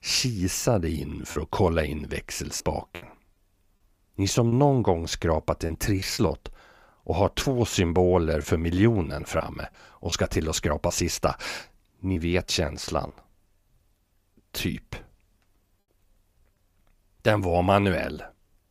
kisade in för att kolla in växelspaken. Ni som någon gång skrapat en trisslott och har två symboler för miljonen framme och ska till att skrapa sista. Ni vet känslan. Typ. Den var manuell.